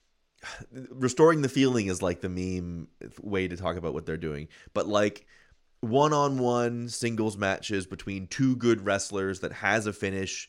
Restoring the feeling is like the meme way to talk about what they're doing. But like one on one singles matches between two good wrestlers that has a finish